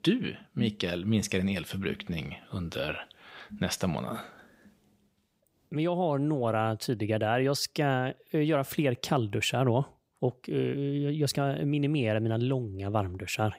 du Mikael minska din elförbrukning under nästa månad? Jag har några tydliga där, jag ska göra fler kallduschar då. Och eh, jag ska minimera mina långa varmduschar.